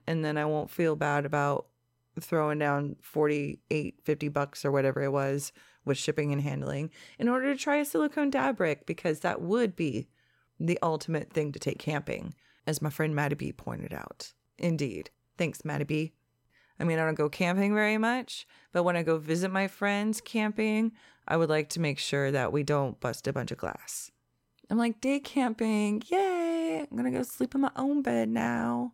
and then I won't feel bad about throwing down 48 50 bucks or whatever it was with shipping and handling in order to try a silicone dab rig because that would be the ultimate thing to take camping as my friend Maddie B pointed out. Indeed. Thanks Maddie B. I mean, I don't go camping very much, but when I go visit my friends camping, I would like to make sure that we don't bust a bunch of glass. I'm like, "Day camping. Yay! I'm going to go sleep in my own bed now."